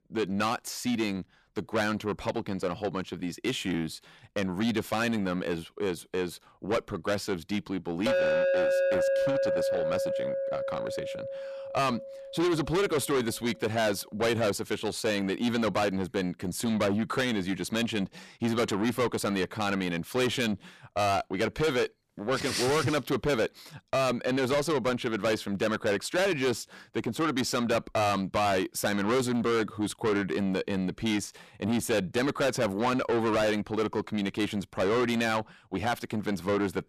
that not ceding the ground to republicans on a whole bunch of these issues and redefining them as as as what progressives deeply believe in is is key to this whole messaging uh, conversation um, so there was a political story this week that has white house officials saying that even though biden has been consumed by ukraine as you just mentioned he's about to refocus on the economy and inflation uh we got to pivot we're working, we're working up to a pivot. Um, and there's also a bunch of advice from Democratic strategists that can sort of be summed up um, by Simon Rosenberg, who's quoted in the, in the piece. And he said Democrats have one overriding political communications priority now. We have to convince voters that